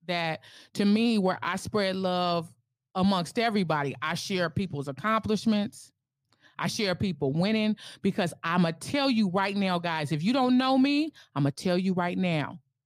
that to me where I spread love amongst everybody. I share people's accomplishments. I share people winning because I'm going to tell you right now, guys, if you don't know me, I'm going to tell you right now.